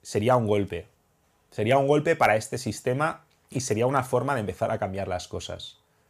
sería un golpe. Sería un golpe para este sistema. Y sería una forma de empezar a cambiar las cosas.